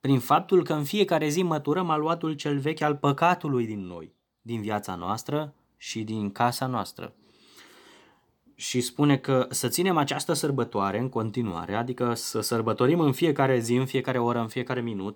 prin faptul că în fiecare zi măturăm aluatul cel vechi al păcatului din noi, din viața noastră și din casa noastră și spune că să ținem această sărbătoare în continuare, adică să sărbătorim în fiecare zi, în fiecare oră, în fiecare